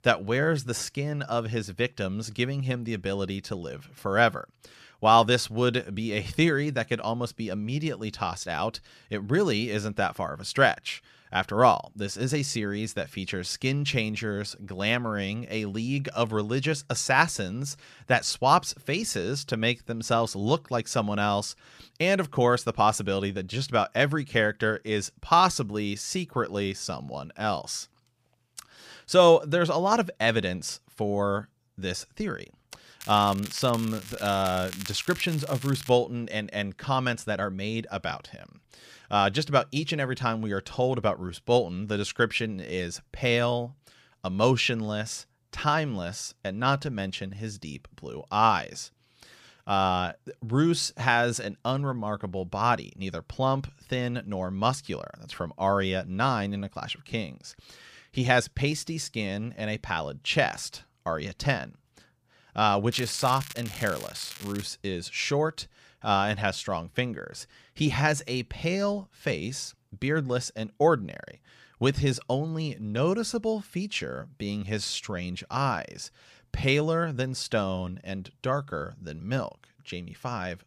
that wears the skin of his victims, giving him the ability to live forever. While this would be a theory that could almost be immediately tossed out, it really isn't that far of a stretch after all this is a series that features skin changers glamoring a league of religious assassins that swaps faces to make themselves look like someone else and of course the possibility that just about every character is possibly secretly someone else so there's a lot of evidence for this theory um, some uh, descriptions of Roose Bolton and, and comments that are made about him. Uh, just about each and every time we are told about Roose Bolton, the description is pale, emotionless, timeless, and not to mention his deep blue eyes. Uh, Roose has an unremarkable body, neither plump, thin, nor muscular. That's from Aria 9 in A Clash of Kings. He has pasty skin and a pallid chest. Aria 10. Uh, which is soft and hairless. Roos is short uh, and has strong fingers. He has a pale face, beardless and ordinary, with his only noticeable feature being his strange eyes, paler than stone and darker than milk. Jamie 5,